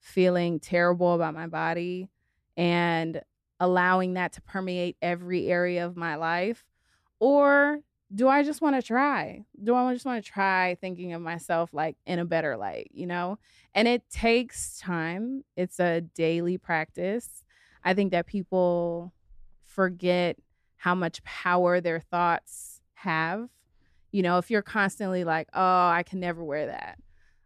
Feeling terrible about my body and allowing that to permeate every area of my life? Or do I just want to try? Do I just want to try thinking of myself like in a better light? You know? And it takes time. It's a daily practice. I think that people forget how much power their thoughts have. You know, if you're constantly like, oh, I can never wear that.